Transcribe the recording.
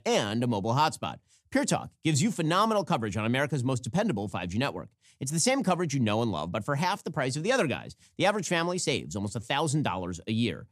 and a mobile hotspot. Pure Talk gives you phenomenal coverage on America's most dependable 5G network. It's the same coverage you know and love, but for half the price of the other guys. The average family saves almost $1,000 a year.